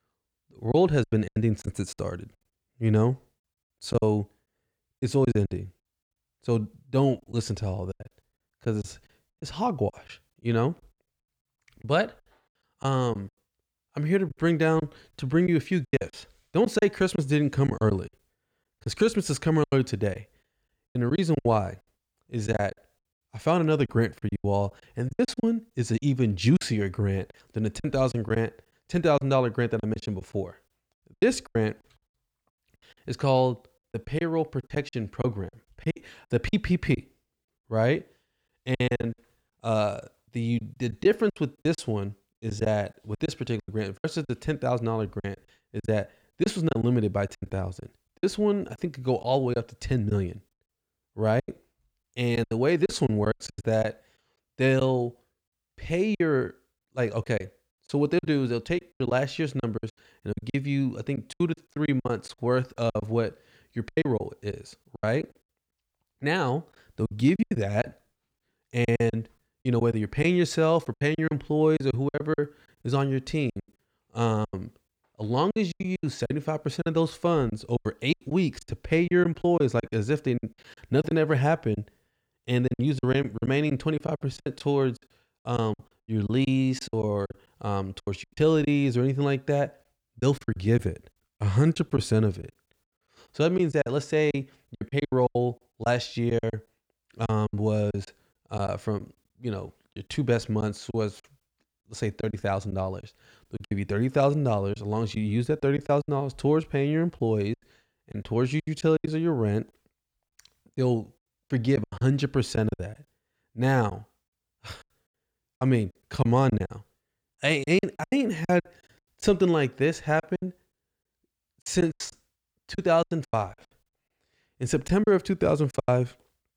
The world has been ending since it started, you know? So it's always ending. So don't listen to all that. Cause it's it's hogwash, you know. But um, I'm here to bring down to bring you a few gifts. Don't say Christmas didn't come early, because Christmas is coming early today. And the reason why is that I found another grant for you all. And this one is an even juicier grant than the $10,000 grant, $10, grant that I mentioned before. This grant is called the Payroll Protection Program, pay, the PPP, right? And uh, the, the difference with this one is that, with this particular grant versus the $10,000 grant, is that this was not limited by $10,000. This one, I think, could go all the way up to $10 million. Right. And the way this one works is that they'll pay your like okay. So what they'll do is they'll take your last year's numbers and they'll give you I think two to three months worth of what your payroll is. Right. Now they'll give you that and you know, whether you're paying yourself or paying your employees or whoever is on your team, um, as long as you use seventy-five percent of those funds over eight weeks to pay your employees, like as if they nothing ever happened, and then use the remaining twenty-five percent towards um, your lease or um, towards utilities or anything like that, they'll forgive it a hundred percent of it. So that means that let's say your payroll last year um, was uh, from you know your two best months was. Let's say $30,000. They'll give you $30,000. As long as you use that $30,000 towards paying your employees and towards your utilities or your rent, they'll forgive 100% of that. Now, I mean, come on now. I ain't, I ain't had something like this happen since 2005. In September of 2005,